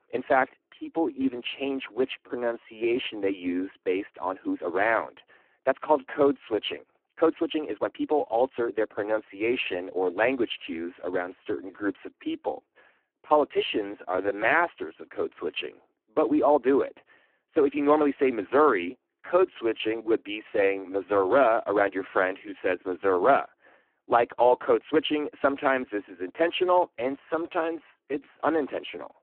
In fact, people even change which pronunciation they use based on who's around. That's called code switching. Code switching is when people alter their pronunciation or language cues around certain groups of people. Politicians are the masters of code switching, but we all do it. So if you normally say Missouri, code switching would be saying Missouri around your friend who says Missouri. Like all code switching, sometimes this is intentional and sometimes it's unintentional.